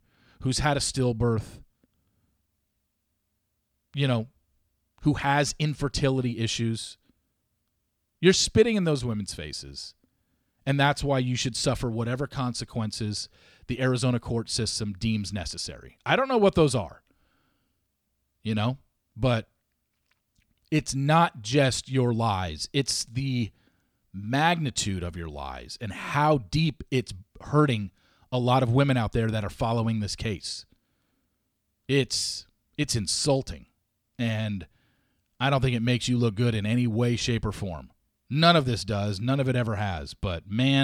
who's had a stillbirth, you know, who has infertility issues. You're spitting in those women's faces. And that's why you should suffer whatever consequences the Arizona court system deems necessary. I don't know what those are, you know? but it's not just your lies it's the magnitude of your lies and how deep it's hurting a lot of women out there that are following this case it's it's insulting and i don't think it makes you look good in any way shape or form none of this does none of it ever has but